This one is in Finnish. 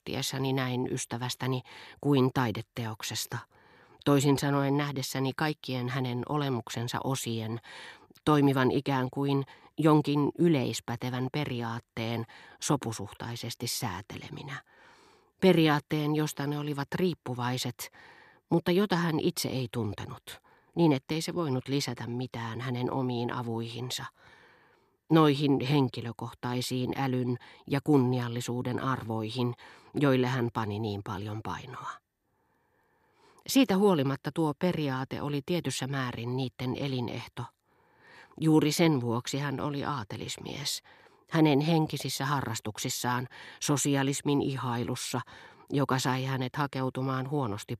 näin ystävästäni kuin taideteoksesta, toisin sanoen nähdessäni kaikkien hänen olemuksensa osien toimivan ikään kuin jonkin yleispätevän periaatteen sopusuhtaisesti sääteleminä periaatteen, josta ne olivat riippuvaiset, mutta jota hän itse ei tuntenut, niin ettei se voinut lisätä mitään hänen omiin avuihinsa, noihin henkilökohtaisiin älyn ja kunniallisuuden arvoihin, joille hän pani niin paljon painoa. Siitä huolimatta tuo periaate oli tietyssä määrin niiden elinehto. Juuri sen vuoksi hän oli aatelismies hänen henkisissä harrastuksissaan, sosialismin ihailussa, joka sai hänet hakeutumaan huonosti